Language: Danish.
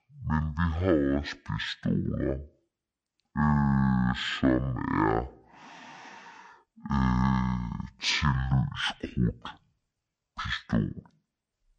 men vi har også pistoler, øh, som er øh, til løs krut-pistol.